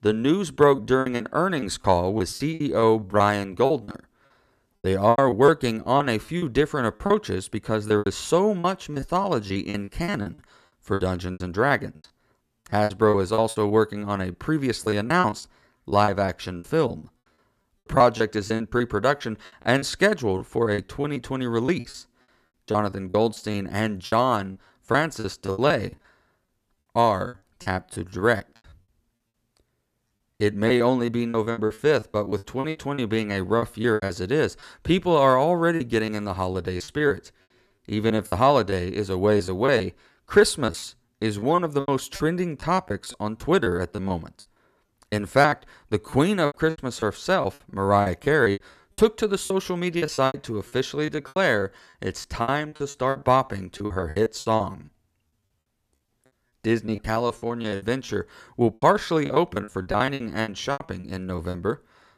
the news broke during an earnings call with ceo brian goldner they are working on a few different approaches because there is so much mythology in canon for dungeons & dragons hasbro is also working on a previously announced live-action film the project is in pre production and scheduled for a 2020 release. Jonathan Goldstein and John Francis DeLay are tapped to direct. It may only be November 5th, but with 2020 being a rough year as it is, people are already getting in the holiday spirit. Even if the holiday is a ways away, Christmas is one of the most trending topics on Twitter at the moment. In fact, the queen of Christmas herself, Mariah Carey, took to the social media site to officially declare it's time to start bopping to her hit song. Disney California Adventure will partially open for dining and shopping in November.